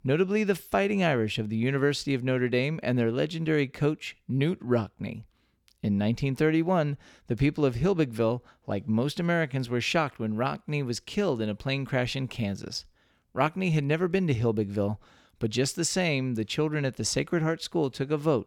notably the Fighting Irish of the University of Notre Dame and their legendary coach Newt Rockne. In 1931, the people of Hilbigville, like most Americans, were shocked when Rockne was killed in a plane crash in Kansas. Rockne had never been to Hilbigville. But just the same, the children at the Sacred Heart School took a